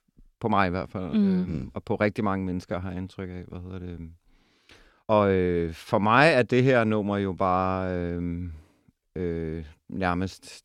på mig i hvert fald, mm-hmm. øhm, og på rigtig mange mennesker, har jeg indtryk af. Hvad hedder det? Og øh, for mig er det her nummer jo bare øh, øh, nærmest